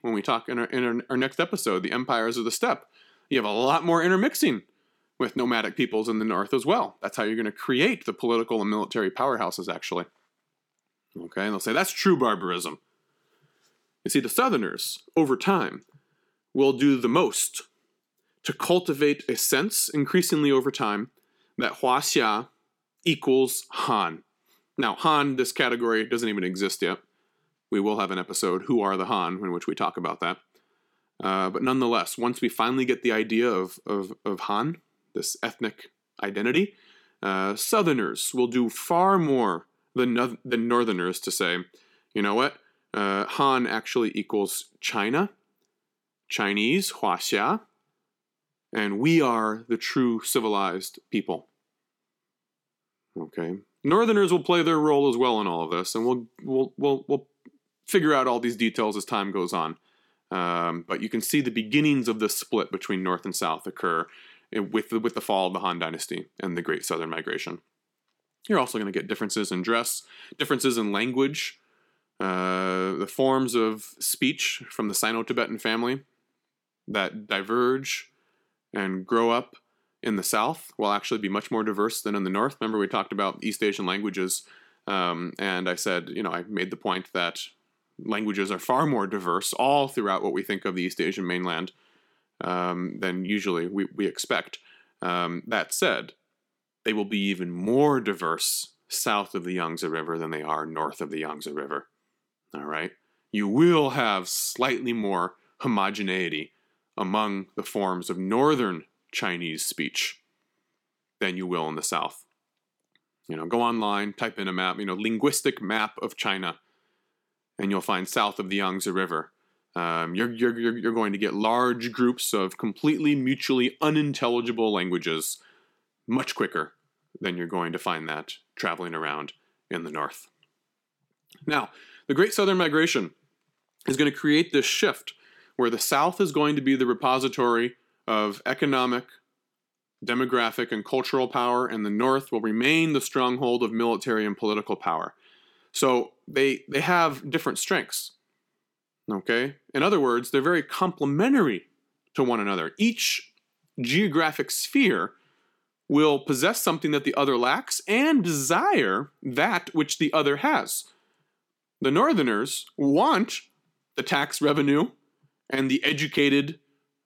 when we talk in our, in our next episode the empires of the steppe you have a lot more intermixing with nomadic peoples in the north as well that's how you're going to create the political and military powerhouses actually okay and they'll say that's true barbarism you see the southerners over time will do the most to cultivate a sense increasingly over time that huaxia equals han now, Han, this category doesn't even exist yet. We will have an episode, Who Are the Han?, in which we talk about that. Uh, but nonetheless, once we finally get the idea of, of, of Han, this ethnic identity, uh, Southerners will do far more than, no- than Northerners to say, you know what, uh, Han actually equals China, Chinese, Hua Xia, and we are the true civilized people. Okay northerners will play their role as well in all of this and we'll, we'll, we'll figure out all these details as time goes on um, but you can see the beginnings of the split between north and south occur with the, with the fall of the han dynasty and the great southern migration you're also going to get differences in dress differences in language uh, the forms of speech from the sino-tibetan family that diverge and grow up in the south will actually be much more diverse than in the north remember we talked about east asian languages um, and i said you know i made the point that languages are far more diverse all throughout what we think of the east asian mainland um, than usually we, we expect um, that said they will be even more diverse south of the yangtze river than they are north of the yangtze river all right you will have slightly more homogeneity among the forms of northern Chinese speech than you will in the south. You know, go online, type in a map, you know, linguistic map of China, and you'll find south of the Yangtze River. Um, you're, you're, you're going to get large groups of completely mutually unintelligible languages much quicker than you're going to find that traveling around in the north. Now, the Great Southern Migration is going to create this shift where the south is going to be the repository of economic demographic and cultural power and the north will remain the stronghold of military and political power. So they they have different strengths. Okay? In other words, they're very complementary to one another. Each geographic sphere will possess something that the other lacks and desire that which the other has. The northerners want the tax revenue and the educated